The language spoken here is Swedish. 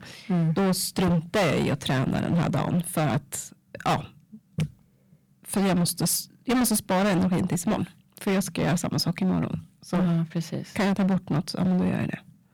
då struntar jag i att träna den här dagen för att ja, för jag måste, jag måste spara energin till imorgon, för jag ska göra samma sak. imorgon. Så ja, precis. Kan jag ta bort något. Ja, nåt, då gör jag det.